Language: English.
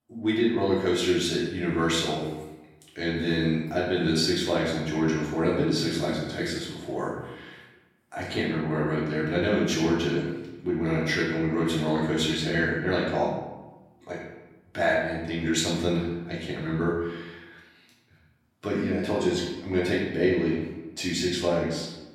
we did roller coasters at Universal and then I'd been to Six Flags in Georgia before, and I've been to Six Flags in Texas before. I can't remember what I rode there, but I know in Georgia we went on a trip and we rode some roller coasters there, and they're like all Batman themed or something. I can't remember. But yeah, you know, I told you I'm gonna take Bailey to Six Flags